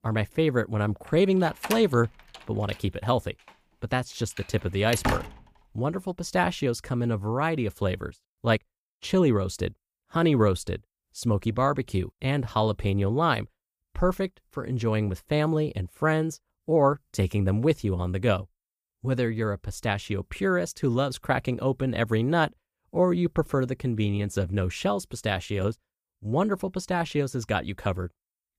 are my favorite when I'm craving that flavor, but want to keep it healthy. But that's just the tip of the iceberg. Wonderful pistachios come in a variety of flavors. Like chili roasted, honey roasted, smoky barbecue, and jalapeno lime, perfect for enjoying with family and friends or taking them with you on the go. Whether you're a pistachio purist who loves cracking open every nut or you prefer the convenience of no shells pistachios, Wonderful Pistachios has got you covered.